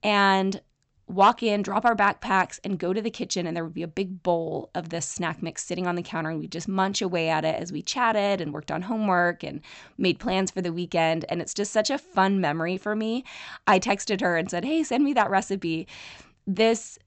and walk in, drop our backpacks and go to the kitchen and there would be a big bowl of this snack mix sitting on the counter and we'd just munch away at it as we chatted and worked on homework and made plans for the weekend and it's just such a fun memory for me. I texted her and said, "Hey, send me that recipe. This